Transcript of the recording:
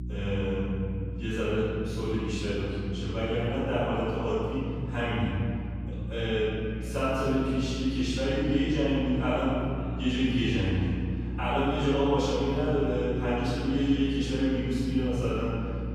یه ذره صلح بیشتری حاکم بشه وگرنه در حالت عادی همینه صد سال پیش یه کشوری دیگه جنگ بود الان مم. یه جای دیگه جنگه الان یه جا آب آشنامهی نداره پنجه سال یه جای یه کشور ویروس میره مثلا